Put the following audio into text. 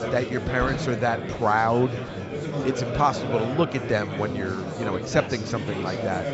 that your parents are that proud, it's impossible to look at them when you're, you know, accepting something like that.